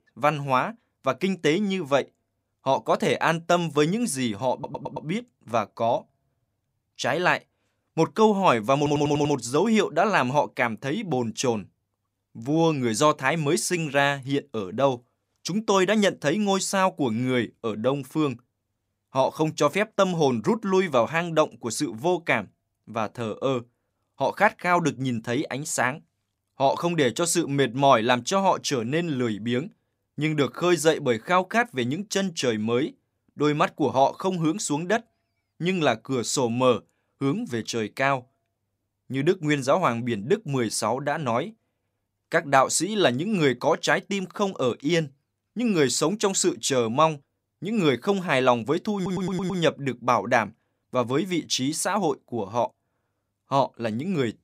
văn hóa và kinh tế như vậy, họ có thể an tâm với những gì họ biết và có. Trái lại, một câu hỏi và một dấu hiệu đã làm họ cảm thấy bồn chồn. Vua người Do Thái mới sinh ra hiện ở đâu? chúng tôi đã nhận thấy ngôi sao của người ở đông phương. Họ không cho phép tâm hồn rút lui vào hang động của sự vô cảm và thờ ơ. Họ khát khao được nhìn thấy ánh sáng. Họ không để cho sự mệt mỏi làm cho họ trở nên lười biếng, nhưng được khơi dậy bởi khao khát về những chân trời mới. Đôi mắt của họ không hướng xuống đất, nhưng là cửa sổ mở hướng về trời cao. Như Đức Nguyên Giáo Hoàng Biển Đức 16 đã nói, các đạo sĩ là những người có trái tim không ở yên những người sống trong sự chờ mong, những người không hài lòng với thu nhập được bảo đảm và với vị trí xã hội của họ. Họ là những người